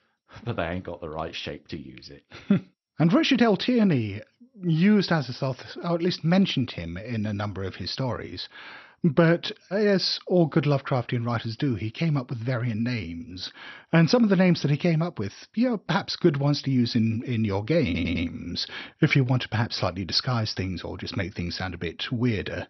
but they ain't got the right shape to use it. and Richard L. Tierney used Azathoth or at least mentioned him in a number of his stories but as all good Lovecraftian writers do he came up with variant names and some of the names that he came up with you know, perhaps good ones to use in in your games if you want to perhaps slightly disguise things or just make things sound a bit weirder